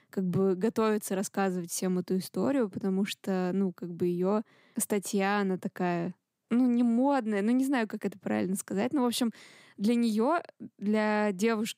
как бы готовится рассказывать всем эту историю, потому что, ну, как бы ее Статья она такая, ну не модная, ну не знаю, как это правильно сказать, но в общем для нее, для